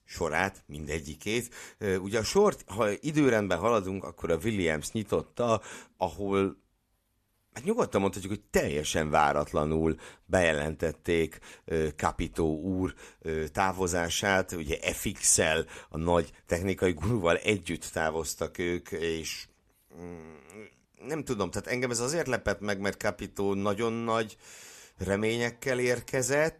sorát, mindegyikét. Uh, ugye a sort, ha időrendben haladunk, akkor a Williams nyitotta, ahol Hát nyugodtan mondhatjuk, hogy teljesen váratlanul bejelentették Kapitó úr távozását, ugye fx a nagy technikai gurúval együtt távoztak ők, és nem tudom, tehát engem ez azért lepett meg, mert Kapitó nagyon nagy reményekkel